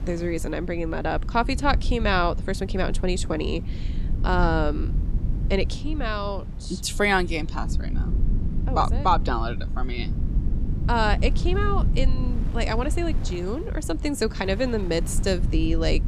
there's a reason I'm bringing that up. Coffee Talk came out, the first one came out in 2020. Um, and it came out, it's free on Game Pass right now. Oh, Bob, it? Bob downloaded it for me. Uh, it came out in like I want to say like June or something, so kind of in the midst of the